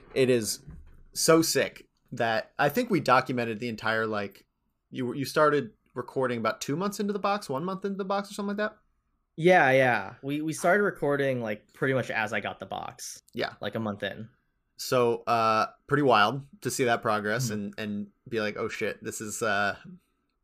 it is so sick that I think we documented the entire like you you started recording about 2 months into the box, 1 month into the box or something like that? Yeah, yeah. We we started recording like pretty much as I got the box. Yeah. Like a month in. So, uh pretty wild to see that progress mm-hmm. and and be like, "Oh shit, this is uh